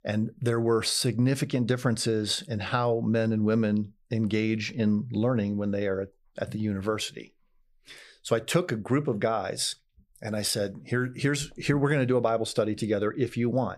and there were significant differences in how men and women engage in learning when they are at the university. So I took a group of guys. And I said, Here, here's, here we're going to do a Bible study together if you